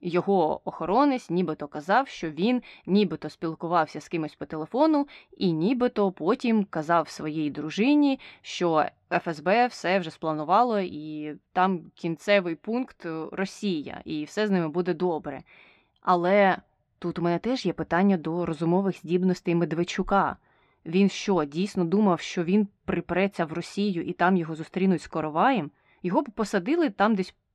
його охоронець, нібито казав, що він нібито спілкувався з кимось по телефону, і нібито потім казав своїй дружині, що ФСБ все вже спланувало, і там кінцевий пункт Росія, і все з ними буде добре. Але тут у мене теж є питання до розумових здібностей Медвечука. Він що дійсно думав, що він припреться в Росію і там його зустрінуть з Короваєм. Його б посадили там десь